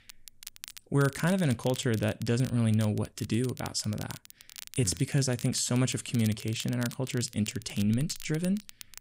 we're kind of in a culture that doesn't really know what to do about some of that. It's mm-hmm. because I think so much of communication in our culture is entertainment driven.